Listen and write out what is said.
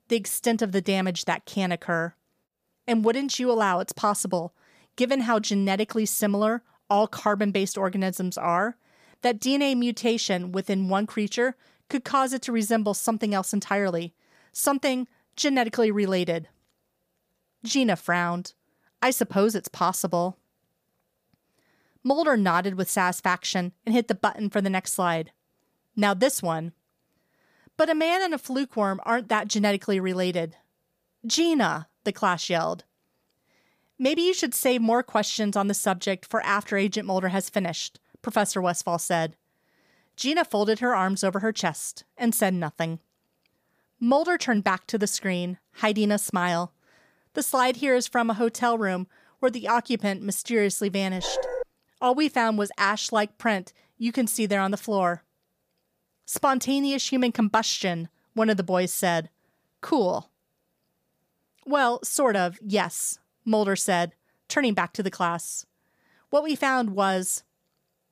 the extent of the damage that can occur. And wouldn't you allow it's possible, given how genetically similar all carbon based organisms are, that DNA mutation within one creature could cause it to resemble something else entirely, something genetically related? Gina frowned. I suppose it's possible. Mulder nodded with satisfaction and hit the button for the next slide. Now, this one. But a man and a flukeworm aren't that genetically related. Gina, the class yelled. Maybe you should save more questions on the subject for after Agent Mulder has finished, Professor Westfall said. Gina folded her arms over her chest and said nothing. Mulder turned back to the screen, hiding a smile. The slide here is from a hotel room where the occupant mysteriously vanished. All we found was ash-like print you can see there on the floor. Spontaneous human combustion, one of the boys said. Cool. Well, sort of, yes, Mulder said, turning back to the class. What we found was.